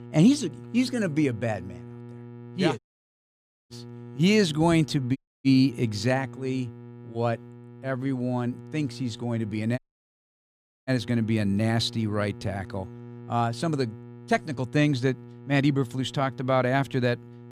and he's a, he's going to be a bad man out there. He yeah. is. He is going to be exactly what everyone thinks he's going to be, and that is going to be a nasty right tackle. Uh, some of the technical things that Matt Eberflus talked about after that